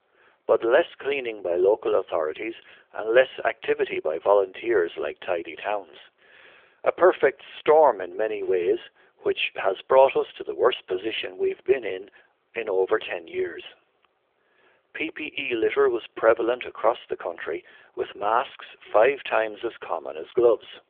but less cleaning by local authorities and less activity by volunteers like Tidy Towns. A perfect storm in many ways, which has brought us to the worst position we've been in in over 10 years. PPE litter was prevalent across the country, with masks five times as common as gloves.